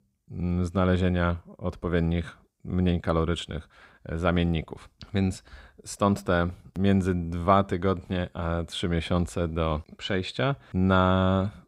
znalezienia odpowiednich mniej kalorycznych zamienników. Więc stąd te między dwa tygodnie a trzy miesiące do przejścia na